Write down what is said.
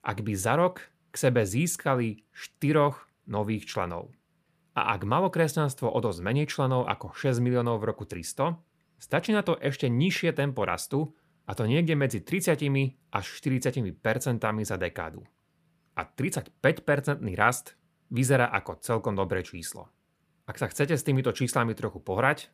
ak by za rok k sebe získali 4 nových členov. A ak malo kresťanstvo o dosť menej členov ako 6 miliónov v roku 300, stačí na to ešte nižšie tempo rastu a to niekde medzi 30 až 40 percentami za dekádu a 35% rast vyzerá ako celkom dobré číslo. Ak sa chcete s týmito číslami trochu pohrať,